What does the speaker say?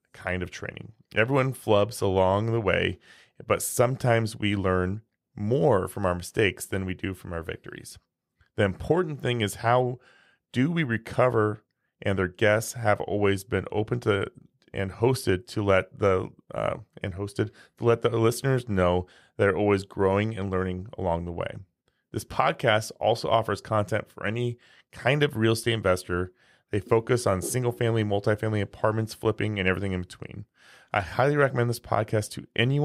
kind of training. Everyone flubs along the way, but sometimes we learn more from our mistakes than we do from our victories. The important thing is how do we recover? And their guests have always been open to and hosted to let the uh, and hosted to let the listeners know they're always growing and learning along the way. This podcast also offers content for any kind of real estate investor. They focus on single family, multifamily, apartments, flipping, and everything in between. I highly recommend this podcast to